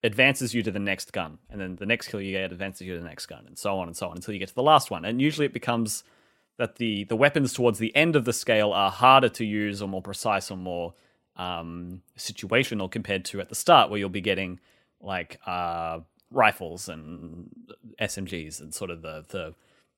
Advances you to the next gun, and then the next kill you get advances you to the next gun, and so on and so on until you get to the last one. And usually, it becomes that the the weapons towards the end of the scale are harder to use, or more precise, or more um situational compared to at the start, where you'll be getting like uh rifles and SMGs and sort of the the,